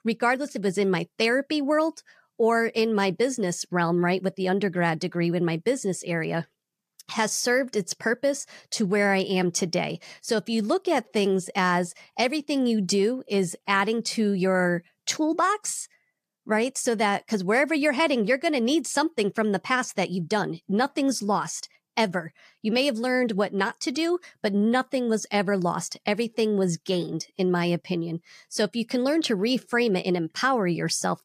regardless if it was in my therapy world or in my business realm, right, with the undergrad degree in my business area, has served its purpose to where I am today. So if you look at things as everything you do is adding to your toolbox right so that cuz wherever you're heading you're going to need something from the past that you've done nothing's lost ever you may have learned what not to do but nothing was ever lost everything was gained in my opinion so if you can learn to reframe it and empower yourself